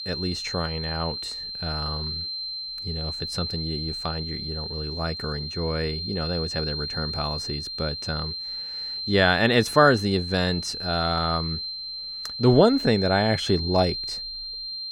at least trying out. Um, you know, if it's something you, you find you, you don't really like or enjoy, you know, they always have their return policies. But um, yeah, and as far as the event, um, the one thing that I actually liked